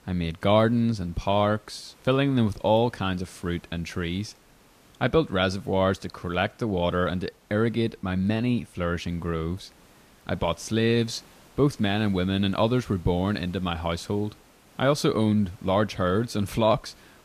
I made gardens and parks, filling them with all kinds of fruit and trees. I built reservoirs to collect the water and to irrigate my many flourishing groves. I bought slaves, both men and women, and others were born into my household. I also owned large herds and flocks,